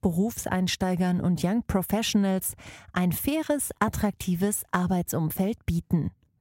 Berufseinsteigern und Young Professionals ein faires, attraktives Arbeitsumfeld bieten.